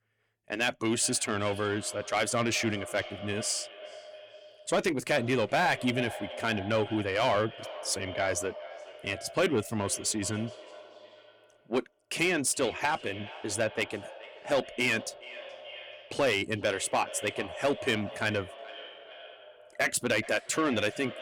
and that boosts his turnovers. That drives down his shooting effectiveness. So I think with Cat and Dilo back, even if we kind of know who they are—the same guys that Ant has played with for most of the season—what? can still happen is that they can help ant play in better spots they can help him kind of expedite that turn that i think